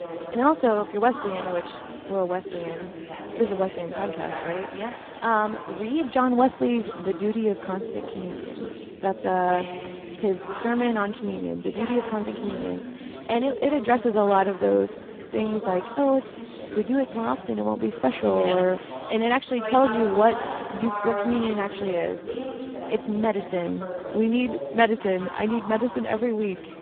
and then also, if you're Wesleyan, which we're a Wesleyan, this is a Wesleyan podcast, right? Yeah. Um, read John Wesley's The Duty of Constant Communion. That's uh, his sermon on communion, The Duty of Constant Communion. And it, it addresses a lot of those things like, oh, if we do it more often, it won't be special. Yeah. Or, and it actually tells you what, you what communion actually is it's medicine. We need medicine. I need medicine every week